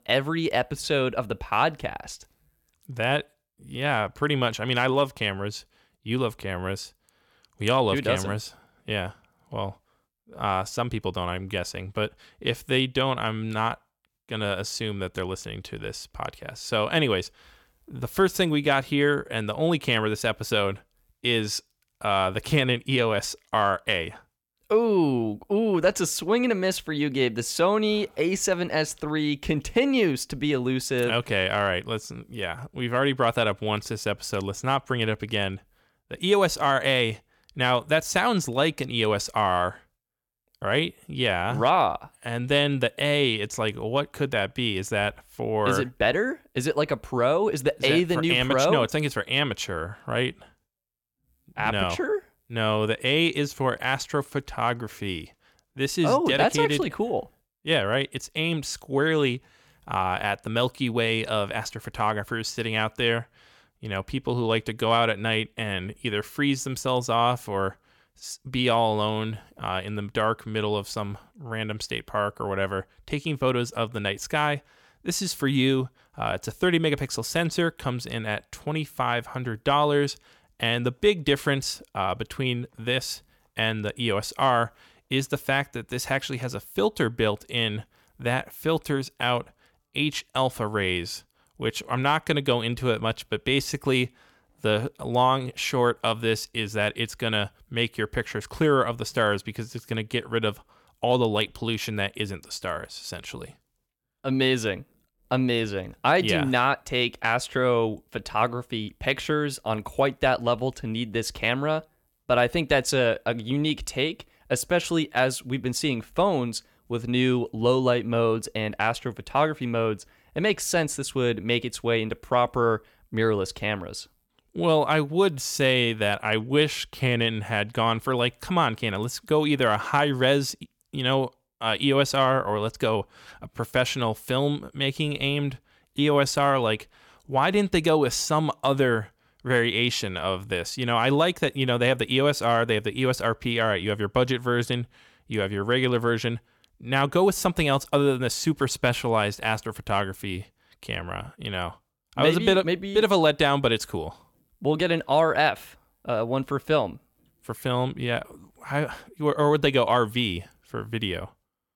every episode of the podcast. That, yeah, pretty much. I mean, I love cameras. You love cameras. We all love Dude cameras. Doesn't. Yeah. Well,. Uh, some people don't, I'm guessing, but if they don't, I'm not going to assume that they're listening to this podcast. So anyways, the first thing we got here and the only camera this episode is, uh, the Canon EOS R a. Ooh, Ooh, that's a swing and a miss for you. Gabe, the Sony a 7s S three continues to be elusive. Okay. All right. Let's yeah. We've already brought that up once this episode. Let's not bring it up again. The EOS R a now that sounds like an EOS R. Right, yeah, raw, and then the A. It's like, what could that be? Is that for? Is it better? Is it like a pro? Is the is A that the for new am- pro? No, I think like it's for amateur. Right, aperture. No. no, the A is for astrophotography. This is oh, dedicated... that's actually cool. Yeah, right. It's aimed squarely uh, at the Milky Way of astrophotographers sitting out there. You know, people who like to go out at night and either freeze themselves off or. Be all alone uh, in the dark middle of some random state park or whatever, taking photos of the night sky. This is for you. Uh, it's a 30 megapixel sensor, comes in at $2,500. And the big difference uh, between this and the EOS R is the fact that this actually has a filter built in that filters out H alpha rays, which I'm not going to go into it much, but basically, the long short of this is that it's going to make your pictures clearer of the stars because it's going to get rid of all the light pollution that isn't the stars, essentially. Amazing. Amazing. I yeah. do not take astrophotography pictures on quite that level to need this camera, but I think that's a, a unique take, especially as we've been seeing phones with new low light modes and astrophotography modes. It makes sense this would make its way into proper mirrorless cameras. Well, I would say that I wish Canon had gone for like, come on Canon, let's go either a high res, you know, uh, EOSR or let's go a professional film making aimed EOSR like why didn't they go with some other variation of this? You know, I like that, you know, they have the EOSR, they have the EOS RP. All right, you have your budget version, you have your regular version. Now go with something else other than a super specialized astrophotography camera, you know. I maybe, was a bit maybe. a bit of a letdown, but it's cool. We'll get an RF, uh, one for film. For film, yeah. How, or would they go RV for video?